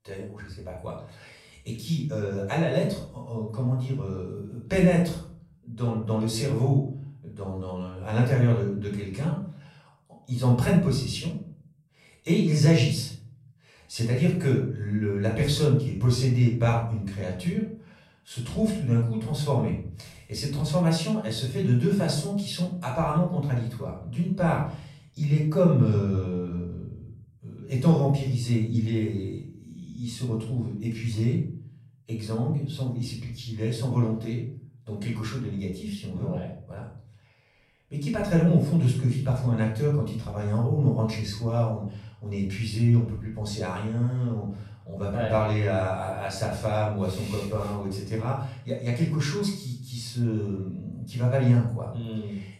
Terre, ou je ne sais pas quoi, et qui, euh, à la lettre, euh, comment dire, euh, pénètrent dans, dans le cerveau, dans, dans le, à l'intérieur de, de quelqu'un, ils en prennent possession, et ils agissent. C'est-à-dire que le, la personne qui est possédée par une créature se trouve tout d'un coup transformée. Et cette transformation, elle se fait de deux façons qui sont apparemment contradictoires. D'une part, il est comme euh, euh, étant vampirisé, il, est, il se retrouve épuisé, exsangue, sans, il ne sait plus qui il est, sans volonté. Donc quelque chose de négatif, si on ouais. veut. Voilà mais qui n'est pas très long, au fond de ce que vit parfois un acteur quand il travaille un rôle, on rentre chez soi, on, on est épuisé, on ne peut plus penser à rien, on ne va ouais. plus parler à, à, à sa femme ou à son copain, ou etc. Il y, y a quelque chose qui ne qui qui va pas bien. Quoi. Mm.